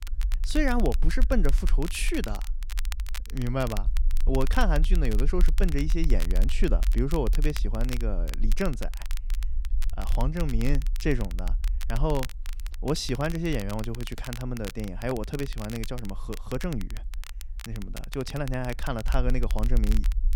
。虽然我不是奔着复仇去的，明白吧？我看韩剧呢，有的时候是奔着一些演员去的，比如说我特别喜欢那个李正载，呃，黄正明这种的。然后我喜欢这些演员，我就会去看他们的电影。还有我特别喜欢那个叫什么何何正宇，那什么的。就前两天还看了他和那个黄正明